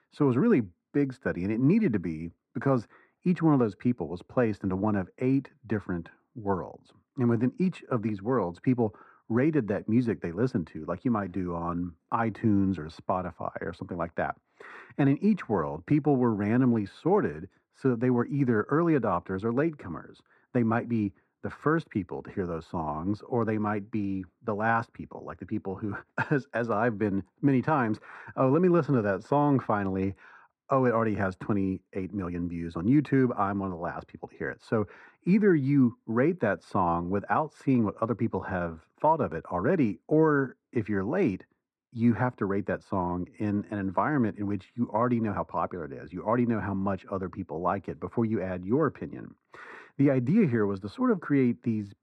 So it was a really big study, and it needed to be because each one of those people was placed into one of eight different worlds. And within each of these worlds, people rated that music they listened to, like you might do on iTunes or Spotify or something like that. And in each world, people were randomly sorted so that they were either early adopters or latecomers. They might be the first people to hear those songs, or they might be the last people, like the people who as as I've been many times, oh let me listen to that song finally. Oh, it already has 28 million views on YouTube. I'm one of the last people to hear it. So either you rate that song without seeing what other people have thought of it already, or if you're late, you have to rate that song in an environment in which you already know how popular it is. You already know how much other people like it before you add your opinion. The idea here was to sort of create these